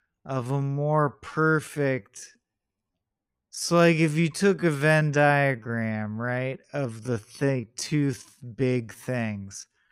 of a more perfect so like if you took a Venn diagram, right, of the th- two th- big things,